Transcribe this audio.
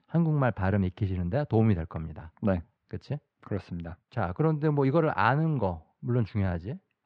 한국말 발음 익히시는데 도움이 될 겁니다. 네. 그치? 그렇습니다. 자, 그런데 뭐 이거를 아는 거, 물론 중요하지.